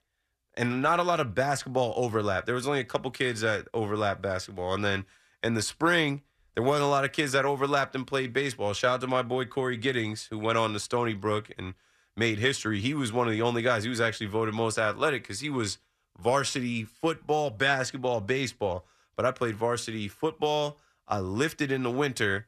And not a lot of basketball overlap. There was only a couple kids that overlapped basketball. And then in the spring, there wasn't a lot of kids that overlapped and played baseball. Shout out to my boy Corey Giddings, who went on to Stony Brook and made history. He was one of the only guys. He was actually voted most athletic because he was varsity football, basketball, baseball. But I played varsity football. I lifted in the winter